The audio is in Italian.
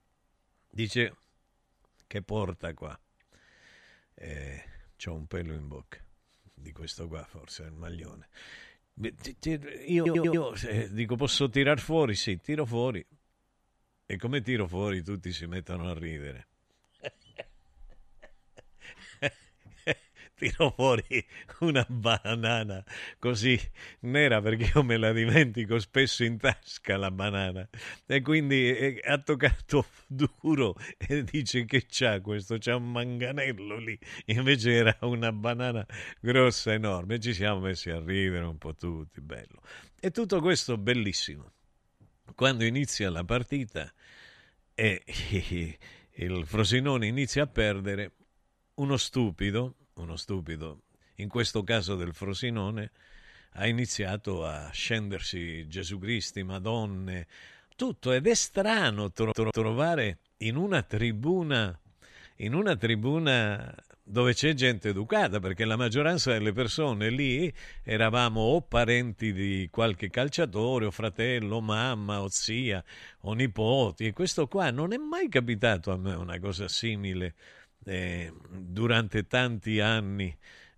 Dice che porta qua, eh, c'ho un pelo in bocca di questo qua forse è il maglione, io se, dico posso tirar fuori? Sì tiro fuori e come tiro fuori tutti si mettono a ridere. Tiro fuori una banana così nera perché io me la dimentico spesso in tasca la banana e quindi ha toccato duro e dice: Che c'ha questo? C'ha un manganello lì, invece era una banana grossa, enorme. Ci siamo messi a ridere un po', tutti bello. E tutto questo bellissimo. Quando inizia la partita, e il Frosinone inizia a perdere uno stupido uno stupido, in questo caso del Frosinone, ha iniziato a scendersi Gesù Cristo, Madonne, tutto ed è strano trovare in una tribuna, in una tribuna dove c'è gente educata, perché la maggioranza delle persone lì eravamo o parenti di qualche calciatore, o fratello, o mamma, o zia, o nipoti, e questo qua non è mai capitato a me una cosa simile. Eh, durante tanti anni